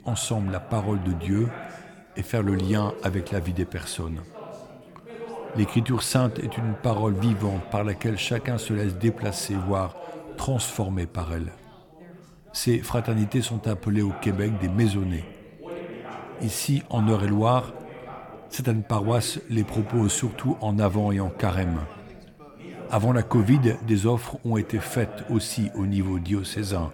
ensemble la parole de Dieu et faire le lien avec la vie des personnes. L'écriture sainte est une parole vivante par laquelle chacun se laisse déplacer, voire transformer par elle. Ces fraternités sont appelées au Québec des maisonnées. Ici, en Eure-et-Loire, certaines paroisses les proposent surtout en avant et en carême. Avant la Covid, des offres ont été faites aussi au niveau diocésain.